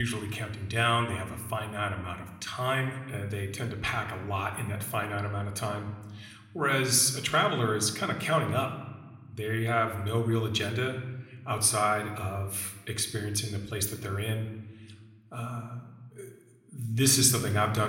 counting down. They have a finite amount of time, uh, they tend to pack a lot in that finite amount of time. Whereas a traveler is kind of counting up, they have no real agenda. Outside of experiencing the place that they're in. Uh, this is something I've